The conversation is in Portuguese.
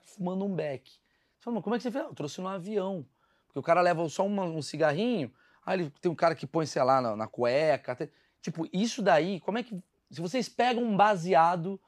fumando um beck. Você fala, como é que você fez? Ah, eu trouxe um avião. Porque o cara leva só uma, um cigarrinho, aí ele, tem um cara que põe, sei lá, na, na cueca. Até, tipo, isso daí, como é que... Se vocês pegam um baseado